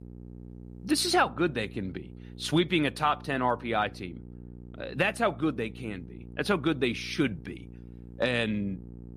this is how good they can be sweeping a top 10 rpi team that's how good they can be. That's how good they should be. And